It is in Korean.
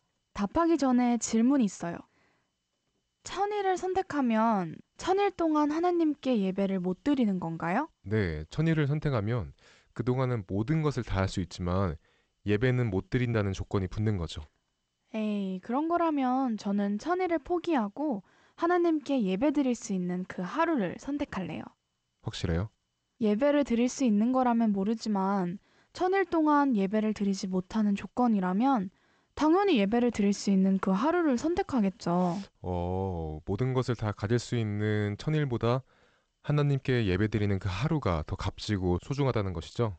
답하기 전에 질문이 있어요. 천일을 선택하면 천일 동안 하나님께 예배를 못 드리는 건가요? 네, 천일을 선택하면 그 동안은 모든 것을 다할수 있지만 예배는 못 드린다는 조건이 붙는 거죠. 에이, 그런 거라면 저는 천일을 포기하고 하나님께 예배드릴 수 있는 그 하루를 선택할래요. 확실해요? 예배를 드릴 수 있는 거라면 모르지만 천일 동안 예배를 드리지 못하는 조건이라면 당연히 예배를 드릴 수 있는 그 하루를 선택하겠죠. 어, 모든 것을 다 가질 수 있는 천일보다 하나님께 예배드리는 그 하루가 더 값지고 소중하다는 것이죠.